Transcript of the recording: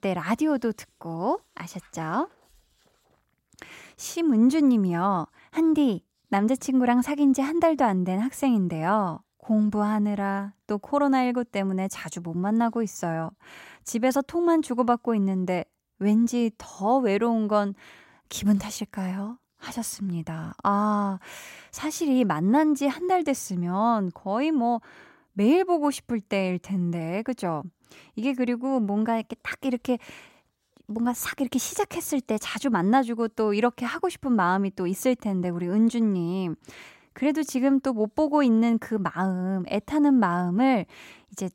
라디오도 듣고 아셨죠? 심은주님이요. 한디 남자친구랑 사귄지 한 달도 안된 학생인데요. 공부하느라 또 코로나19 때문에 자주 못 만나고 있어요. 집에서 통만 주고받고 있는데 왠지 더 외로운 건 기분 탓일까요? 하셨습니다. 아, 사실이 만난 지한달 됐으면 거의 뭐 매일 보고 싶을 때일 텐데, 그죠? 이게 그리고 뭔가 이렇게 딱 이렇게 뭔가 싹 이렇게 시작했을 때 자주 만나주고 또 이렇게 하고 싶은 마음이 또 있을 텐데, 우리 은주님. 그래도 지금 또못 보고 있는 그 마음, 애타는 마음을 이제